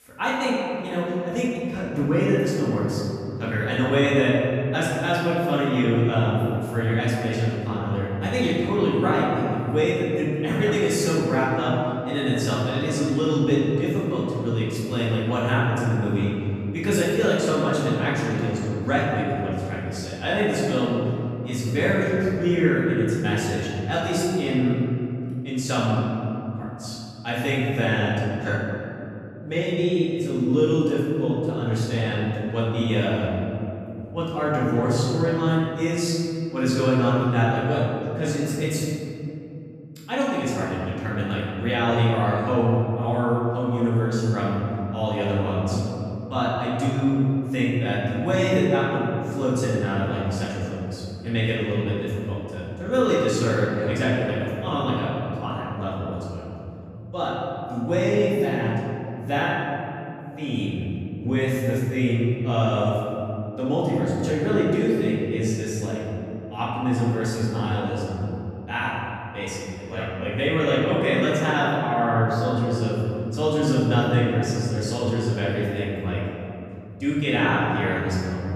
For I think you know. I think because the way that this film works. And the way that I was, I was poking fun at you uh, for, for your explanation of the plot earlier, I think you're totally right. That hmm. the way that, that everything yeah. is so wrapped up in and in itself that it is a little bit difficult to really explain like what happens in the movie, because I feel like so much of it actually deals directly with what it's trying to say. I think this film is hmm. very clear in its message, at least in in some parts. I think that sure maybe it's a little difficult to understand what the uh what our divorce storyline is what is going on with that like what cuz it's hmm. it's i don't think it's hard to determine like reality or our home our home universe from all the other ones hmm. but i do think that the way that that one floats in and out of like the central focus can make it a little bit difficult to to really discern yeah. exactly like on on like a, a plot level what's going on but the way that that theme with the theme of the multiverse which i really do think is this like optimism versus nihilism battle basically like yeah. like they were like okay let's have our soldiers of soldiers of nothing versus our soldiers of everything like duke it yeah. out here in this film